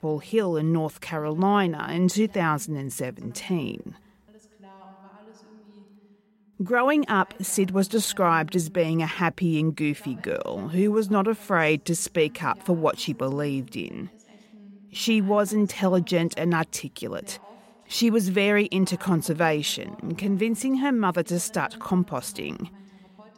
Hill in North Carolina in 2017 Growing up Sid was described as being a happy and goofy girl who was not afraid to speak up for what she believed in she was intelligent and articulate she was very into conservation, convincing her mother to start composting.